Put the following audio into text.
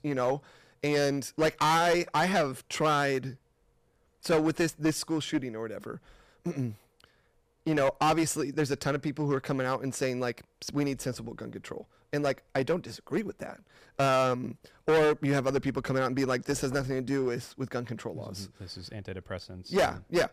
you know? And like, I, I have tried. So with this, this school shooting or whatever, you know, obviously there's a ton of people who are coming out and saying like, we need sensible gun control. And like, I don't disagree with that. Um, or you have other people coming out and be like, this has nothing to do with, with gun control laws. This is, this is antidepressants. Yeah. Yeah.